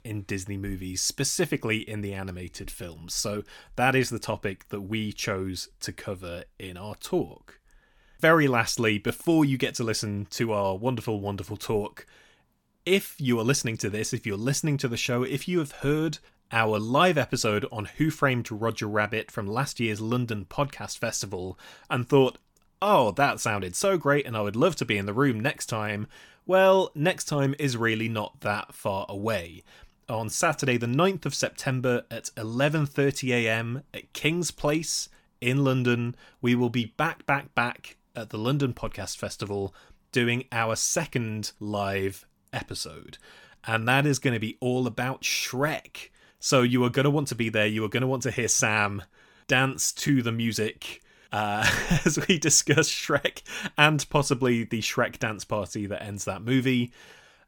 in Disney movies, specifically in the animated films. So that is the topic that we chose to cover in our talk. Very lastly, before you get to listen to our wonderful, wonderful talk, if you are listening to this, if you're listening to the show, if you have heard our live episode on Who Framed Roger Rabbit from last year's London Podcast Festival and thought, "Oh, that sounded so great and I would love to be in the room next time." Well, next time is really not that far away. On Saturday the 9th of September at 11:30 a.m. at King's Place in London, we will be back back back at the London Podcast Festival doing our second live episode and that is going to be all about shrek so you are going to want to be there you are going to want to hear sam dance to the music uh, as we discuss shrek and possibly the shrek dance party that ends that movie